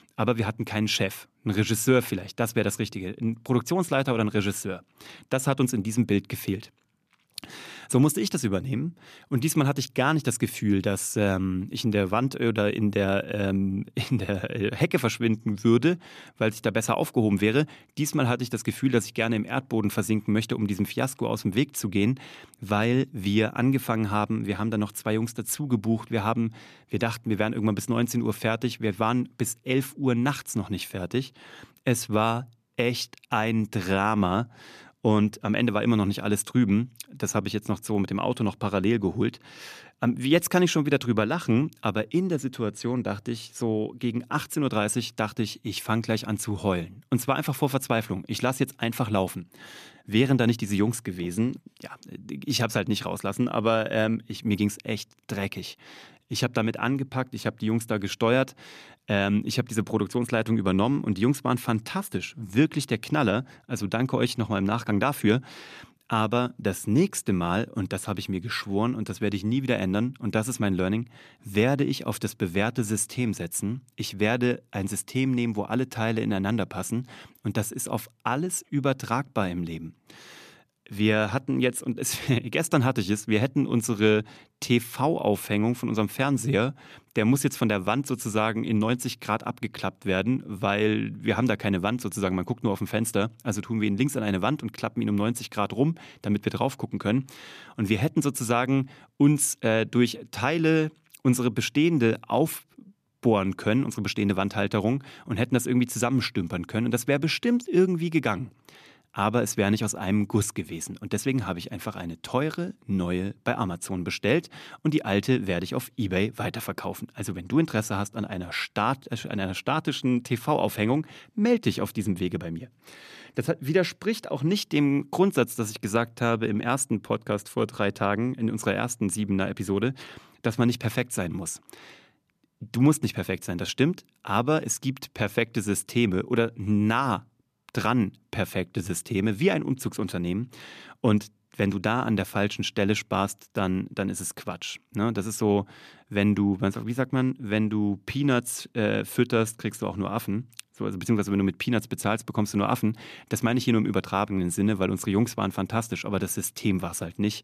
aber wir hatten keinen Chef. Ein Regisseur vielleicht, das wäre das Richtige. Ein Produktionsleiter oder ein Regisseur? Das hat uns in diesem Bild gefehlt. So musste ich das übernehmen. Und diesmal hatte ich gar nicht das Gefühl, dass ähm, ich in der Wand oder in der, ähm, in der Hecke verschwinden würde, weil ich da besser aufgehoben wäre. Diesmal hatte ich das Gefühl, dass ich gerne im Erdboden versinken möchte, um diesem Fiasko aus dem Weg zu gehen, weil wir angefangen haben. Wir haben dann noch zwei Jungs dazu gebucht. Wir, haben, wir dachten, wir wären irgendwann bis 19 Uhr fertig. Wir waren bis 11 Uhr nachts noch nicht fertig. Es war echt ein Drama. Und am Ende war immer noch nicht alles drüben. Das habe ich jetzt noch so mit dem Auto noch parallel geholt. Jetzt kann ich schon wieder drüber lachen, aber in der Situation dachte ich: so gegen 18.30 Uhr dachte ich, ich fange gleich an zu heulen. Und zwar einfach vor Verzweiflung. Ich lasse jetzt einfach laufen. Wären da nicht diese Jungs gewesen? Ja, ich habe es halt nicht rauslassen, aber ähm, ich, mir ging es echt dreckig. Ich habe damit angepackt, ich habe die Jungs da gesteuert, ähm, ich habe diese Produktionsleitung übernommen und die Jungs waren fantastisch, wirklich der Knaller, also danke euch nochmal im Nachgang dafür, aber das nächste Mal, und das habe ich mir geschworen und das werde ich nie wieder ändern und das ist mein Learning, werde ich auf das bewährte System setzen, ich werde ein System nehmen, wo alle Teile ineinander passen und das ist auf alles übertragbar im Leben. Wir hatten jetzt, und es, gestern hatte ich es, wir hätten unsere TV-Aufhängung von unserem Fernseher, der muss jetzt von der Wand sozusagen in 90 Grad abgeklappt werden, weil wir haben da keine Wand sozusagen, man guckt nur auf dem Fenster, also tun wir ihn links an eine Wand und klappen ihn um 90 Grad rum, damit wir drauf gucken können. Und wir hätten sozusagen uns äh, durch Teile unsere bestehende aufbohren können, unsere bestehende Wandhalterung, und hätten das irgendwie zusammenstümpern können. Und das wäre bestimmt irgendwie gegangen. Aber es wäre nicht aus einem Guss gewesen und deswegen habe ich einfach eine teure neue bei Amazon bestellt und die alte werde ich auf eBay weiterverkaufen. Also wenn du Interesse hast an einer, Stat- an einer statischen TV-Aufhängung, melde dich auf diesem Wege bei mir. Das widerspricht auch nicht dem Grundsatz, das ich gesagt habe im ersten Podcast vor drei Tagen in unserer ersten Siebener-Episode, dass man nicht perfekt sein muss. Du musst nicht perfekt sein, das stimmt, aber es gibt perfekte Systeme oder na. Dran perfekte Systeme, wie ein Umzugsunternehmen. Und wenn du da an der falschen Stelle sparst, dann, dann ist es Quatsch. Ne? Das ist so, wenn du, wie sagt man, wenn du Peanuts äh, fütterst, kriegst du auch nur Affen. So, also beziehungsweise wenn du mit Peanuts bezahlst, bekommst du nur Affen. Das meine ich hier nur im übertragenen Sinne, weil unsere Jungs waren fantastisch, aber das System war es halt nicht.